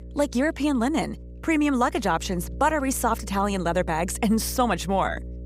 like European linen, premium luggage options, buttery soft Italian leather bags, and so much more.